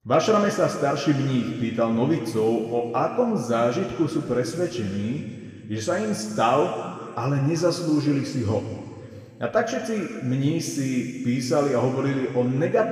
Váš rame sa starší mních pýtal novicov, o akom zážitku sú presvedčení, že sa im stal, ale nezaslúžili si ho. A tak všetci mní si písali a hovorili o